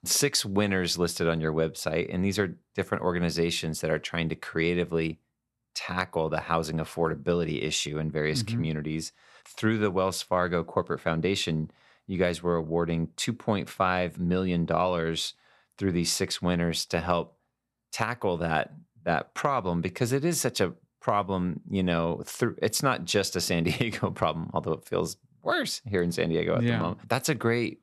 six winners listed on your website. And these are different organizations that are trying to creatively tackle the housing affordability issue in various mm-hmm. communities. Through the Wells Fargo Corporate Foundation, you guys were awarding $2.5 million through these six winners to help tackle that that problem because it is such a problem you know through it's not just a san diego problem although it feels worse here in san diego at yeah. the moment that's a great